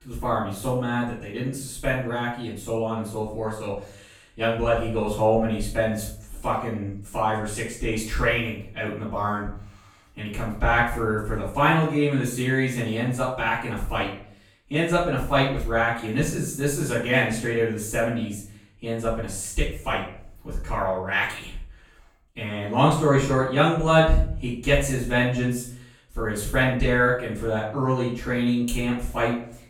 to the farm. He's so mad that they didn't suspend Racky and so on and so forth. So Youngblood, he goes home and he spends fucking five or six days training out in the barn. And he comes back for, for the final game in the series and he ends up back in a fight. He ends up in a fight with Racky. And this is, this is, again, straight out of the 70s. He ends up in a stick fight with Carl Racky. And long story short, young blood, he gets his vengeance for his friend Derek and for that early training camp fight